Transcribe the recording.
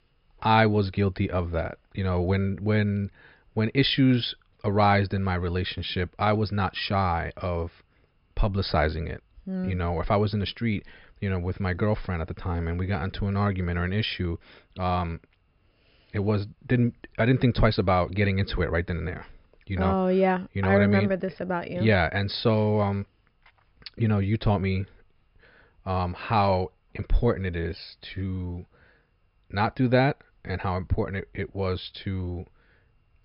i was guilty of that you know when when when issues arised in my relationship i was not shy of publicizing it. Mm. You know, if I was in the street, you know, with my girlfriend at the time and we got into an argument or an issue, um it was didn't I didn't think twice about getting into it right then and there. You know. Oh yeah. You know I what I mean? I remember this about you. Yeah, and so um you know, you taught me um how important it is to not do that and how important it, it was to